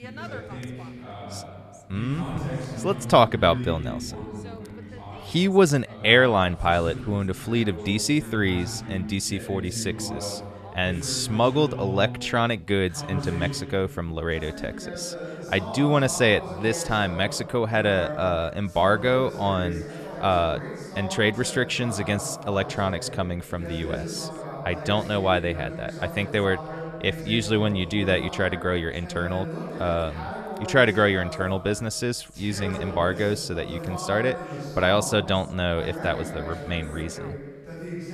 mm-hmm. so let's talk about Bill Nelson. He was an airline pilot who owned a fleet of DC 3s and DC 46s and smuggled electronic goods into mexico from laredo texas i do want to say at this time mexico had an uh, embargo on uh, and trade restrictions against electronics coming from the us i don't know why they had that i think they were if usually when you do that you try to grow your internal um, you try to grow your internal businesses using embargoes so that you can start it but i also don't know if that was the re- main reason